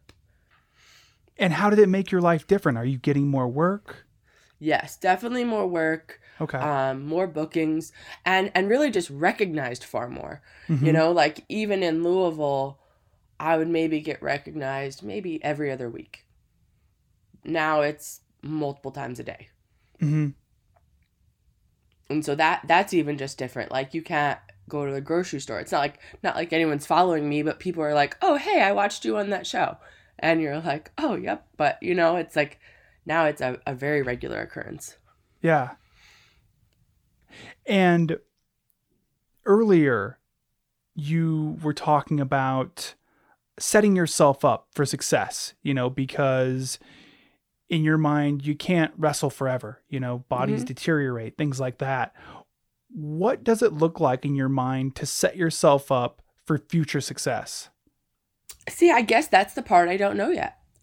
And how did it make your life different? Are you getting more work? Yes, definitely more work. Okay. Um, more bookings and and really just recognized far more. Mm-hmm. You know, like even in Louisville, I would maybe get recognized maybe every other week. Now it's multiple times a day. Hmm. And so that that's even just different. Like you can't go to the grocery store it's not like not like anyone's following me but people are like oh hey i watched you on that show and you're like oh yep but you know it's like now it's a, a very regular occurrence yeah and earlier you were talking about setting yourself up for success you know because in your mind you can't wrestle forever you know bodies mm-hmm. deteriorate things like that what does it look like in your mind to set yourself up for future success? See, I guess that's the part I don't know yet.